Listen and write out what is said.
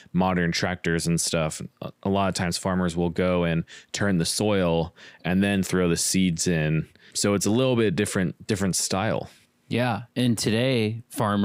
modern tractors and stuff. A lot of times farmers will go and turn the soil and then throw the seeds in. So it's a little bit different different style. Yeah and today